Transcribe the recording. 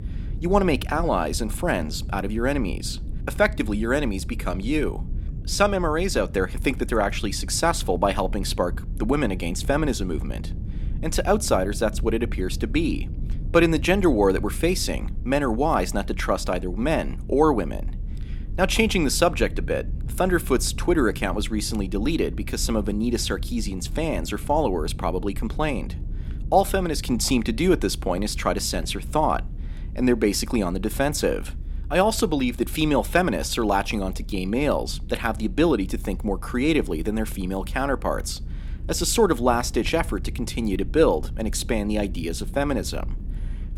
You want to make allies and friends out of your enemies. Effectively, your enemies become you. Some MRAs out there think that they're actually successful by helping spark the women against feminism movement. And to outsiders, that's what it appears to be. But in the gender war that we're facing, men are wise not to trust either men or women. Now, changing the subject a bit, Thunderfoot's Twitter account was recently deleted because some of Anita Sarkeesian's fans or followers probably complained. All feminists can seem to do at this point is try to censor thought, and they're basically on the defensive. I also believe that female feminists are latching onto gay males that have the ability to think more creatively than their female counterparts, as a sort of last ditch effort to continue to build and expand the ideas of feminism.